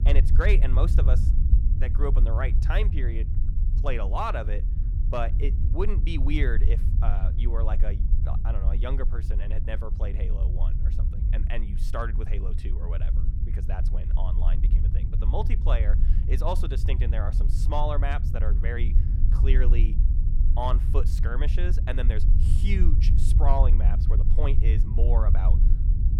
and it's great and most of us that grew up in the right time period played a lot of it but it wouldn't be weird if uh, you were like a, I don't know, a younger person and had never played Halo One or something, and and you started with Halo Two or whatever, because that's when online became a thing. But the multiplayer is also distinct, and there are some smaller maps that are very clearly on foot skirmishes, and then there's huge sprawling maps where the point is more about